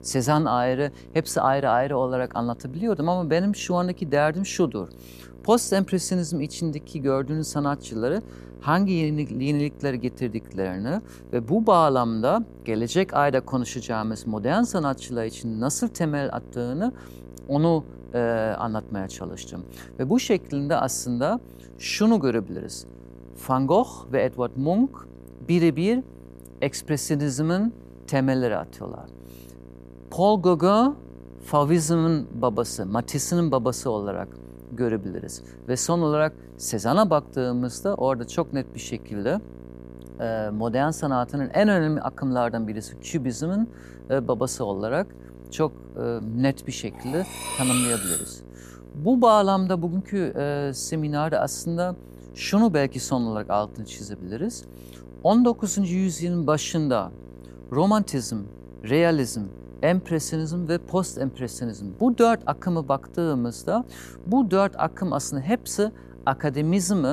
Sezan ayrı, hepsi ayrı ayrı olarak anlatabiliyordum ama benim şu andaki derdim şudur. Post empresinizm içindeki gördüğünüz sanatçıları hangi yenilikleri getirdiklerini ve bu bağlamda gelecek ayda konuşacağımız modern sanatçılar için nasıl temel attığını onu e, anlatmaya çalıştım. Ve bu şeklinde aslında şunu görebiliriz. Van Gogh ve Edward Munch birebir bir ekspresinizmin temelleri atıyorlar. Paul Gauguin, Favizm'in babası, Matisse'nin babası olarak görebiliriz. Ve son olarak Sezana baktığımızda orada çok net bir şekilde modern sanatının en önemli akımlardan birisi Kübizm'in babası olarak çok net bir şekilde tanımlayabiliriz. Bu bağlamda bugünkü e, seminarda aslında şunu belki son olarak altını çizebiliriz. 19. yüzyılın başında romantizm, realizm, empresinizm ve post empresinizm bu dört akımı baktığımızda bu dört akım aslında hepsi akademizmi